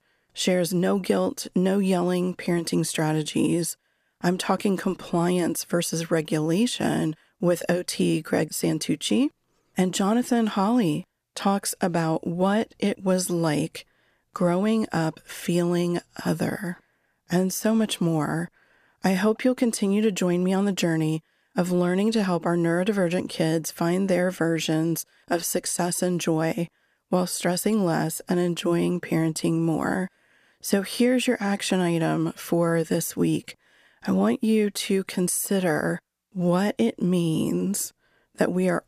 shares no guilt, no yelling parenting strategies. I'm talking compliance versus regulation with OT Greg Santucci. And Jonathan Holly talks about what it was like growing up feeling other and so much more. I hope you'll continue to join me on the journey of learning to help our neurodivergent kids find their versions of success and joy while stressing less and enjoying parenting more. So, here's your action item for this week. I want you to consider what it means that we are